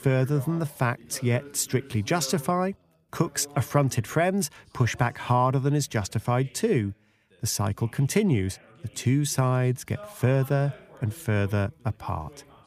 than the facts yet strictly justify. Cook's affronted friends push back harder than is justified, too. The cycle continues. The two sides get further and further apart.